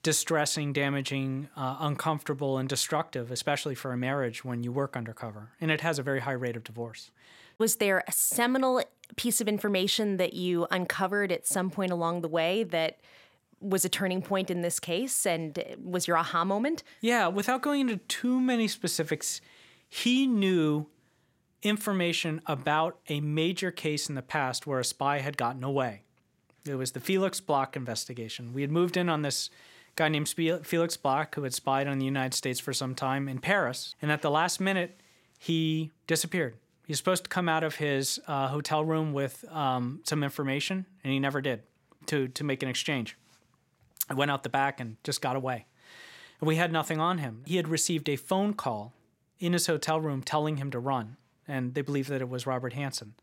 Distressing, damaging, uh, uncomfortable, and destructive, especially for a marriage when you work undercover. And it has a very high rate of divorce. Was there a seminal piece of information that you uncovered at some point along the way that was a turning point in this case and was your aha moment? Yeah, without going into too many specifics, he knew information about a major case in the past where a spy had gotten away. It was the Felix Block investigation. We had moved in on this guy named Felix Black, who had spied on the United States for some time in Paris, and at the last minute, he disappeared. He was supposed to come out of his uh, hotel room with um, some information, and he never did, to, to make an exchange. He went out the back and just got away. And we had nothing on him. He had received a phone call in his hotel room telling him to run, and they believed that it was Robert Hansen.